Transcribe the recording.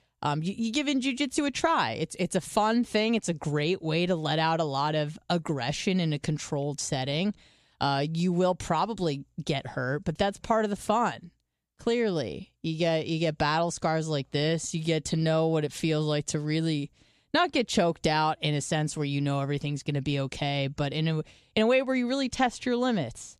um, you, you giving Jiu jitsu a try. it's it's a fun thing. It's a great way to let out a lot of aggression in a controlled setting. Uh, you will probably get hurt, but that's part of the fun. Clearly you get you get battle scars like this. you get to know what it feels like to really not get choked out in a sense where you know everything's going to be okay but in a, in a way where you really test your limits